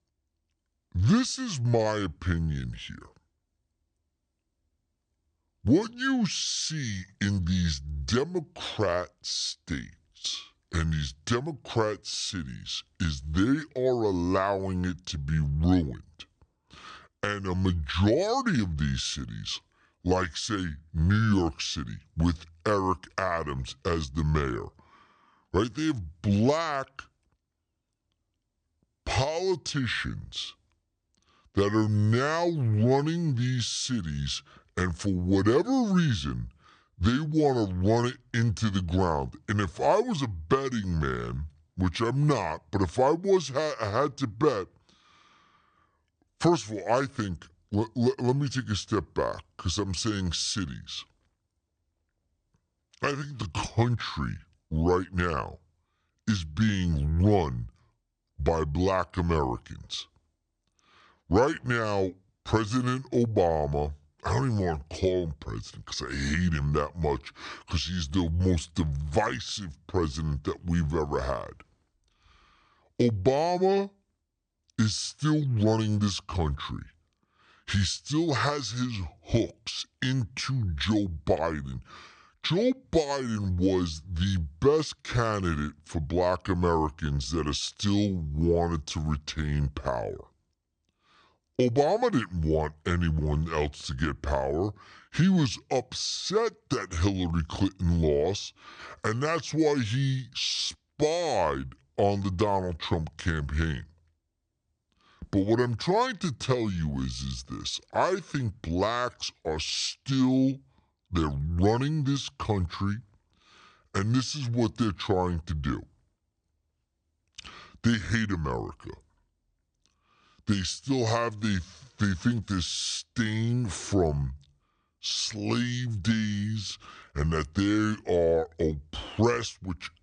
this is my opinion here. What you see in these Democrat states and these Democrat cities is they are allowing it to be ruined. And a majority of these cities, like say New York City, with Eric Adams as the mayor, right? They have black politicians that are now running these cities, and for whatever reason, they want to run it into the ground. And if I was a betting man, which I'm not, but if I was I had to bet, First of all, I think, let, let me take a step back because I'm saying cities. I think the country right now is being run by black Americans. Right now, President Obama, I don't even want to call him president because I hate him that much because he's the most divisive president that we've ever had. Obama is still running this country. He still has his hooks into Joe Biden. Joe Biden was the best candidate for black Americans that still wanted to retain power obama didn't want anyone else to get power he was upset that hillary clinton lost and that's why he spied on the donald trump campaign but what i'm trying to tell you is is this i think blacks are still they're running this country and this is what they're trying to do they hate america they still have the, they think this stain from slave days and that they are oppressed which